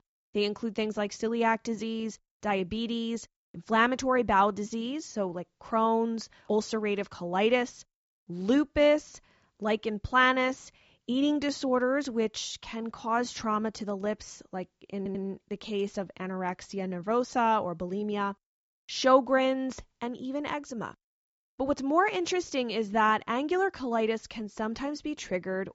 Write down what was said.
They include things like celiac disease diabetes, inflammatory bowel disease, so like Crohn's, ulcerative colitis, lupus, lichen planus, eating disorders which can cause trauma to the lips like in the case of anorexia nervosa or bulimia, Sjogren's and even eczema. But what's more interesting is that angular colitis can sometimes be triggered